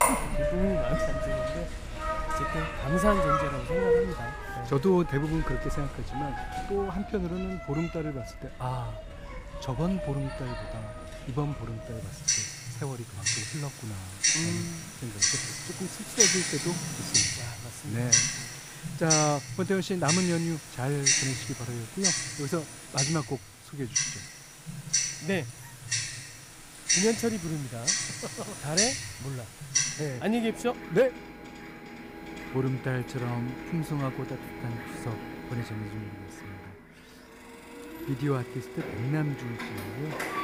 좀그 부분이 마음에 안 드는데 어쨌든 감사한 존재라고 생각합니다. 네. 저도 대부분 그렇게 생각하지만 또 한편으로는 보름달을 봤을 때 아, 저번 보름달보다 이번 보름달 봤을 때 세월이 그만큼 흘렀구나. 라는 음. 생각에서 조금 씁쓸해질 때도 있습니다. 아, 맞습니다. 네. 자, 권태현 씨, 남은 연휴 잘 보내시기 바라겠고요. 여기서 마지막 곡 소개해 주시죠. 네. 김현철이 부릅니다. 달에? 몰라. 네. 안녕히 계십시오. 네. 보름달처럼 풍성하고 따뜻한 추석 보내셨는지 모르겠습니다. 비디오 아티스트 백남준 씨는요.